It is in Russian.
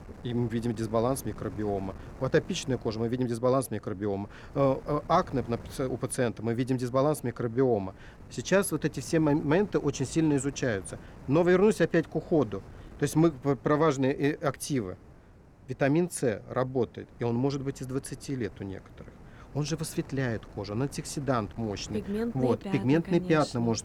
и мы видим дисбаланс микробиома. У атопичной кожи мы видим дисбаланс микробиома. Акне у пациента мы видим дисбаланс микробиома. Сейчас вот эти все моменты очень сильно изучаются. Но вернусь опять к уходу. То есть мы про важные активы. Витамин С работает, и он может быть из 20 лет у некоторых. Он же высветляет кожу, он антиоксидант мощный. Пигментные, вот, пятна, пигментные конечно. пятна